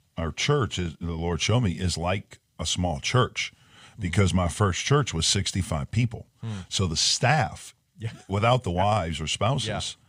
our church is, the Lord show me is like a small church because my first church was 65 people. Hmm. So the staff yeah. without the wives or spouses yeah.